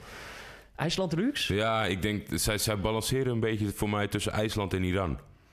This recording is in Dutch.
IJsland de Ja, ik denk, zij, zij balanceren een beetje voor mij tussen IJsland en Iran,